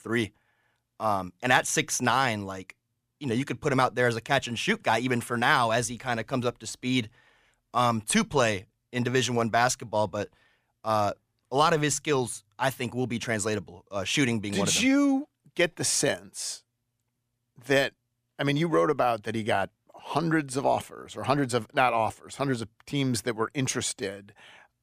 three. Um, and at six nine, like you know, you could put him out there as a catch and shoot guy, even for now, as he kind of comes up to speed um, to play in Division One basketball. But uh, a lot of his skills. I think will be translatable. Uh, shooting being. Did one of them. you get the sense that, I mean, you wrote about that he got hundreds of offers or hundreds of not offers, hundreds of teams that were interested.